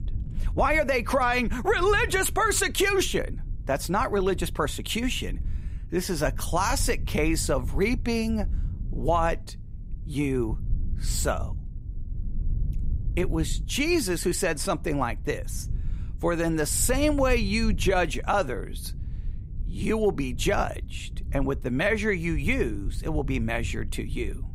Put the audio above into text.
Why are they crying religious persecution? That's not religious persecution. This is a classic case of reaping what you sow. It was Jesus who said something like this. For then, the same way you judge others, you will be judged. And with the measure you use, it will be measured to you.